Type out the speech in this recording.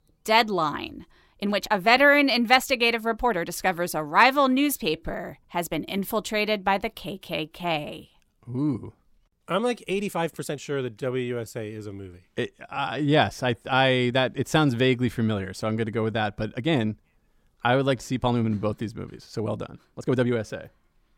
Deadline in which a veteran investigative reporter discovers a rival newspaper has been infiltrated by the KKK Ooh I'm like 85% sure that WUSA is a movie it, uh, yes I, I that it sounds vaguely familiar so I'm going to go with that but again I would like to see Paul Newman in both these movies. So well done. Let's go with WSA.